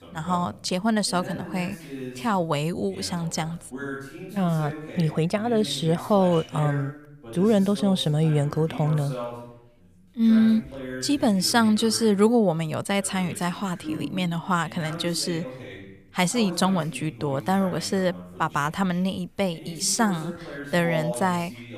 嗯，然后结婚的时候可能会跳维舞，像这样子。那、呃、你回家的时候，嗯，族人都是用什么语言沟通呢？嗯。基本上就是，如果我们有在参与在话题里面的话，可能就是还是以中文居多。但如果是爸爸他们那一辈以上的人在